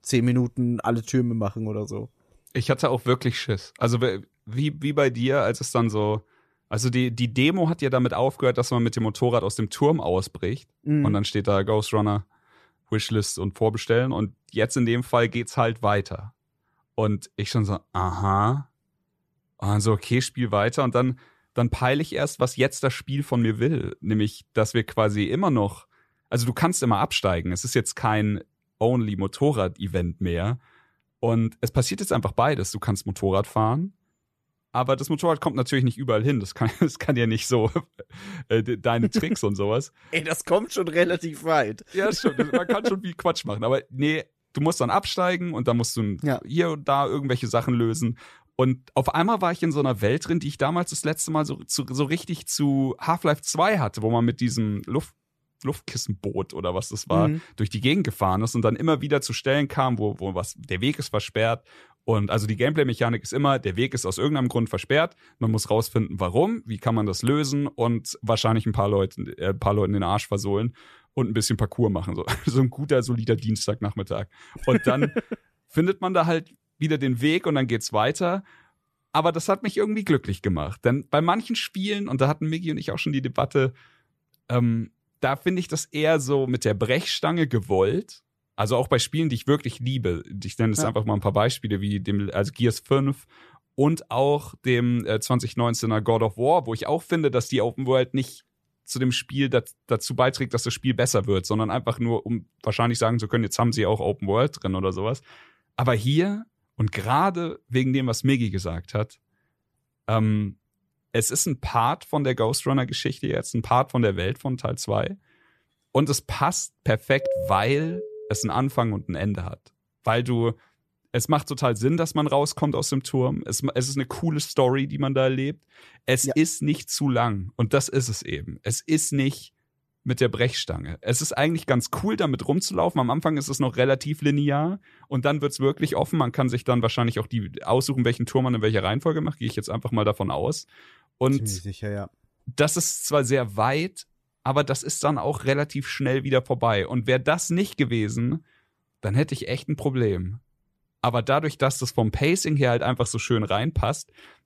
zehn Minuten alle Türme machen oder so. Ich hatte auch wirklich Schiss. Also wie, wie bei dir, als es dann so. Also, die, die, Demo hat ja damit aufgehört, dass man mit dem Motorrad aus dem Turm ausbricht. Mhm. Und dann steht da Ghost Runner, Wishlist und Vorbestellen. Und jetzt in dem Fall geht's halt weiter. Und ich schon so, aha. Also, okay, Spiel weiter. Und dann, dann peile ich erst, was jetzt das Spiel von mir will. Nämlich, dass wir quasi immer noch, also du kannst immer absteigen. Es ist jetzt kein Only-Motorrad-Event mehr. Und es passiert jetzt einfach beides. Du kannst Motorrad fahren. Aber das Motorrad kommt natürlich nicht überall hin. Das kann, das kann ja nicht so äh, deine Tricks und sowas. Ey, das kommt schon relativ weit. Ja schon. Das, man kann schon viel Quatsch machen. Aber nee, du musst dann absteigen und dann musst du hier und da irgendwelche Sachen lösen. Und auf einmal war ich in so einer Welt drin, die ich damals das letzte Mal so, so richtig zu Half-Life 2 hatte, wo man mit diesem Luft, Luftkissenboot oder was das war mhm. durch die Gegend gefahren ist und dann immer wieder zu Stellen kam, wo, wo was, der Weg ist versperrt. Und also, die Gameplay-Mechanik ist immer, der Weg ist aus irgendeinem Grund versperrt. Man muss rausfinden, warum, wie kann man das lösen und wahrscheinlich ein paar Leute äh, in den Arsch versohlen und ein bisschen Parcours machen. So, so ein guter, solider Dienstagnachmittag. Und dann findet man da halt wieder den Weg und dann geht's weiter. Aber das hat mich irgendwie glücklich gemacht. Denn bei manchen Spielen, und da hatten Miggy und ich auch schon die Debatte, ähm, da finde ich das eher so mit der Brechstange gewollt. Also auch bei Spielen, die ich wirklich liebe. Ich nenne ja. es einfach mal ein paar Beispiele, wie dem, also Gears 5 und auch dem äh, 2019er God of War, wo ich auch finde, dass die Open World nicht zu dem Spiel dat- dazu beiträgt, dass das Spiel besser wird, sondern einfach nur, um wahrscheinlich sagen zu können, jetzt haben sie auch Open World drin oder sowas. Aber hier und gerade wegen dem, was Megi gesagt hat, ähm, es ist ein Part von der Runner geschichte jetzt, ein Part von der Welt von Teil 2. Und es passt perfekt, weil es einen Anfang und ein Ende hat. Weil du, es macht total Sinn, dass man rauskommt aus dem Turm. Es, es ist eine coole Story, die man da erlebt. Es ja. ist nicht zu lang. Und das ist es eben. Es ist nicht mit der Brechstange. Es ist eigentlich ganz cool, damit rumzulaufen. Am Anfang ist es noch relativ linear. Und dann wird es wirklich offen. Man kann sich dann wahrscheinlich auch die aussuchen, welchen Turm man in welcher Reihenfolge macht. Gehe ich jetzt einfach mal davon aus. Und das ist, sicher, ja. das ist zwar sehr weit, aber das ist dann auch relativ schnell wieder vorbei. Und wäre das nicht gewesen, dann hätte ich echt ein Problem. Aber dadurch, dass das vom Pacing her halt einfach so schön reinpasst,